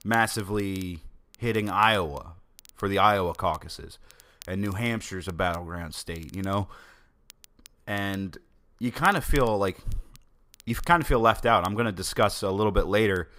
massively hitting Iowa for the Iowa caucuses, and New Hampshire's a battleground state, you know, and you kind of feel like. You kind of feel left out. I'm going to discuss a little bit later